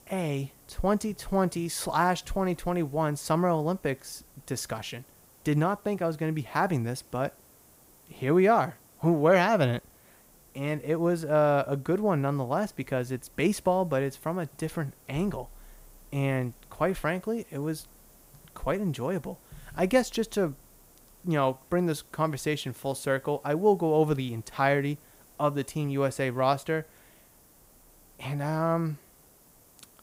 twenty twenty slash twenty twenty one Summer Olympics discussion. Did not think I was gonna be having this, but here we are. We're having it and it was a, a good one nonetheless because it's baseball but it's from a different angle and quite frankly it was quite enjoyable i guess just to you know bring this conversation full circle i will go over the entirety of the team usa roster and um